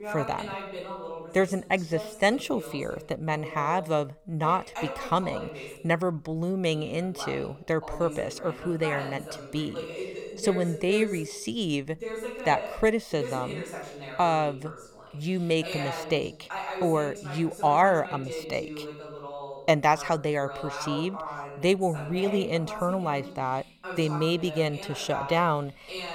for them. There's an existential fear that men have of not becoming, never blooming into their purpose or who they are meant to be. So when they receive that criticism of you make a mistake or you are a mistake, and that's how they are perceived, they will really internalize that. They may begin to shut down